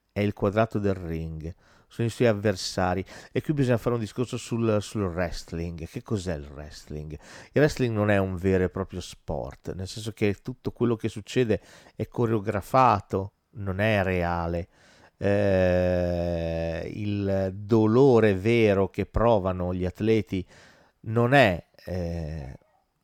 è il quadrato del ring, sono i suoi avversari. E qui bisogna fare un discorso sul, sul wrestling. Che cos'è il wrestling? Il wrestling non è un vero e proprio sport, nel senso che tutto quello che succede è coreografato, non è reale. Eh, il dolore vero che provano gli atleti non è reale. Eh,